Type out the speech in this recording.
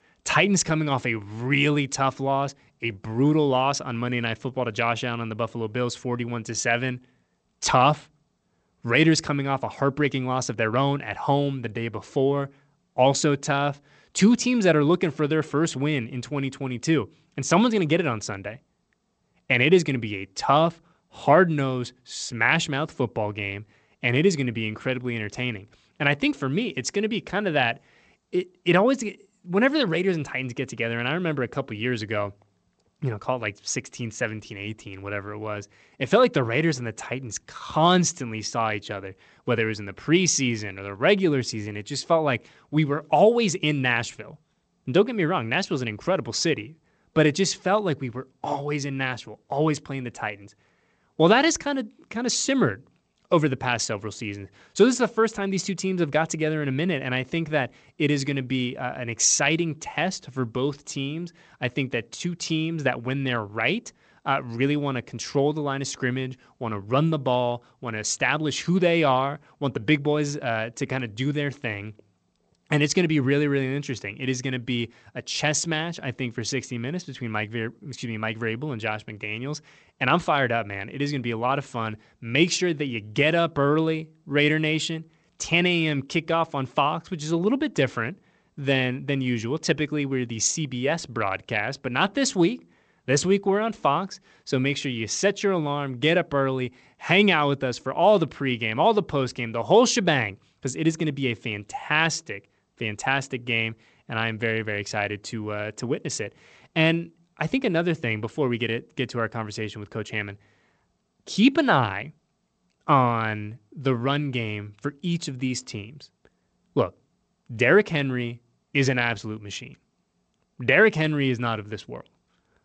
Titans coming off a really tough loss, a brutal loss on Monday Night Football to Josh Allen and the Buffalo Bills, 41 7. Tough. Raiders coming off a heartbreaking loss of their own at home the day before. Also tough. Two teams that are looking for their first win in 2022. And someone's gonna get it on Sunday. And it is gonna be a tough, hard nosed, smash mouth football game. And it is gonna be incredibly entertaining. And I think for me, it's gonna be kind of that it, it always, whenever the Raiders and Titans get together, and I remember a couple years ago, you know, call it like 16, 17, 18, whatever it was, it felt like the Raiders and the Titans constantly saw each other, whether it was in the preseason or the regular season. It just felt like we were always in Nashville. And don't get me wrong, Nashville's an incredible city. But it just felt like we were always in Nashville, always playing the Titans. Well, that has kind of kind of simmered over the past several seasons. So, this is the first time these two teams have got together in a minute. And I think that it is going to be uh, an exciting test for both teams. I think that two teams that, when they're right, uh, really want to control the line of scrimmage, want to run the ball, want to establish who they are, want the big boys uh, to kind of do their thing. And it's going to be really, really interesting. It is going to be a chess match, I think, for 60 minutes between Mike, v- excuse me, Mike Vrabel and Josh McDaniels. And I'm fired up, man. It is going to be a lot of fun. Make sure that you get up early, Raider Nation. 10 a.m. kickoff on Fox, which is a little bit different than than usual. Typically, we're the CBS broadcast, but not this week. This week, we're on Fox. So make sure you set your alarm, get up early, hang out with us for all the pregame, all the postgame, the whole shebang, because it is going to be a fantastic. Fantastic game, and I am very, very excited to uh, to witness it. And I think another thing before we get it, get to our conversation with Coach Hammond, keep an eye on the run game for each of these teams. Look, Derrick Henry is an absolute machine. Derrick Henry is not of this world.